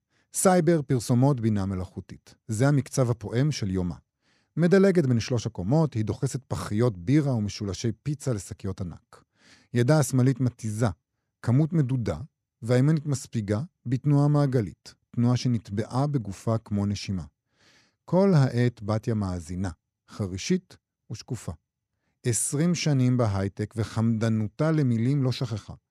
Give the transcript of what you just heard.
סייבר, פרסומות, בינה מלאכותית. זה המקצב הפועם של יומה. מדלגת בין שלוש הקומות, היא דוחסת פחיות בירה ומשולשי פיצה לשקיות ענק. ידה השמאלית מתיזה, כמות מדודה, והאמנית מספיגה, בתנועה מעגלית, תנועה שנטבעה בגופה כמו נשימה. כל העת בתיה מאזינה, חרישית ושקופה. עשרים שנים בהייטק וחמדנותה למילים לא שכחה.